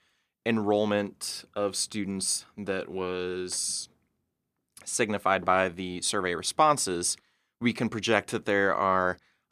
enrollment of students that was signified by the survey responses, we can project that there are